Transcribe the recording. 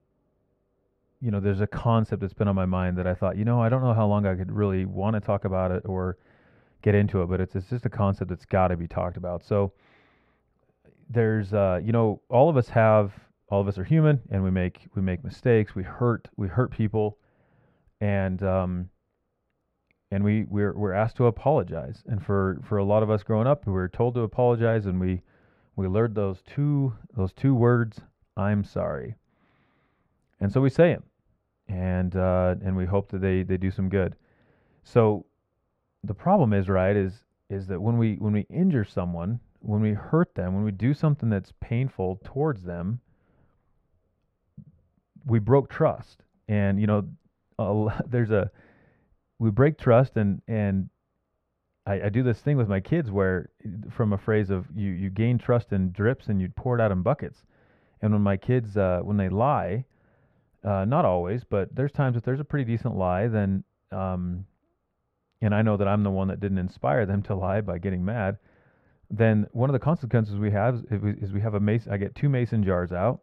you know there's a concept that's been on my mind that i thought you know i don't know how long i could really want to talk about it or get into it but it's, it's just a concept that's got to be talked about. So there's uh you know all of us have all of us are human and we make we make mistakes, we hurt we hurt people and um and we we're, we're asked to apologize. And for for a lot of us growing up, we we're told to apologize and we we learned those two those two words, I'm sorry. And so we say it. And uh and we hope that they they do some good. So the problem is right is is that when we when we injure someone when we hurt them when we do something that's painful towards them we broke trust and you know a, there's a we break trust and and i i do this thing with my kids where from a phrase of you you gain trust in drips and you pour it out in buckets and when my kids uh when they lie uh not always but there's times that there's a pretty decent lie then um and i know that i'm the one that didn't inspire them to lie by getting mad then one of the consequences we have is we have a mason i get two mason jars out